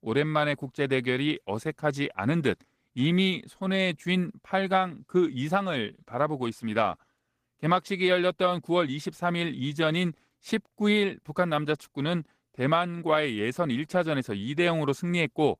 오랜만에 국제 대결이 어색하지 않은 듯 이미 손에 쥔 8강 그 이상을 바라보고 있습니다. 개막식이 열렸던 9월 23일 이전인 19일 북한 남자축구는 대만과의 예선 1차전에서 2대0으로 승리했고